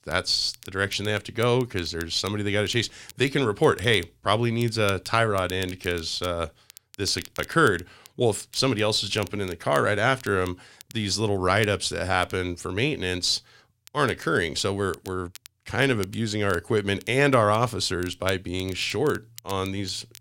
that's the direction they have to go because there's somebody they got to chase, they can report, "Hey, probably needs a tie rod end because uh, this occurred." Well, if somebody else is jumping in the car right after them, these little write ups that happen for maintenance aren't occurring. So we're we're kind of abusing our equipment and our officers by being short on these